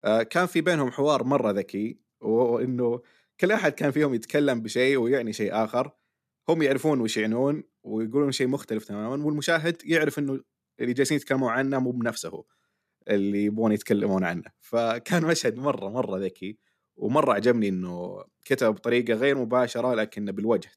كان في بينهم حوار مره ذكي وانه كل احد كان فيهم يتكلم بشيء ويعني شيء اخر هم يعرفون وش يعنون ويقولون شيء مختلف تماما والمشاهد يعرف انه اللي جالسين يتكلمون عنه مو بنفسه اللي يبون يتكلمون عنه فكان مشهد مره مره ذكي ومره عجبني انه كتب بطريقه غير مباشره لكن بالوجه